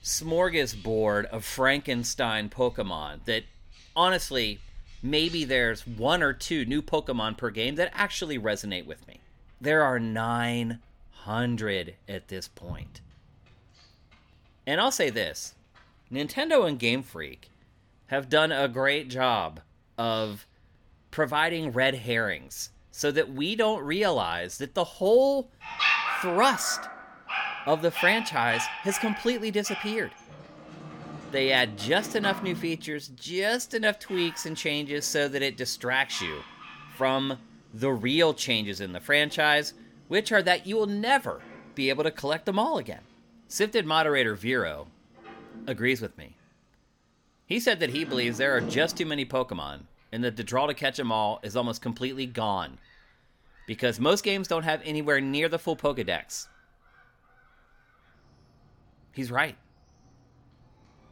smorgasbord of frankenstein pokemon that honestly maybe there's one or two new pokemon per game that actually resonate with me there are 900 at this point and i'll say this nintendo and game freak have done a great job of providing red herrings so that we don't realize that the whole thrust of the franchise has completely disappeared they add just enough new features just enough tweaks and changes so that it distracts you from the real changes in the franchise which are that you will never be able to collect them all again sifted moderator viro agrees with me he said that he believes there are just too many pokemon and that the draw to catch them all is almost completely gone because most games don't have anywhere near the full pokedex He's right.